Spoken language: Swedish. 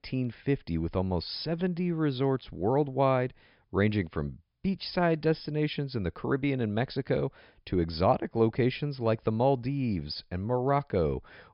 with almost 70 resorts worldwide, ranging from beachside destinations in the Caribbean and Mexico to exotic locations like the Maldives and Morocco,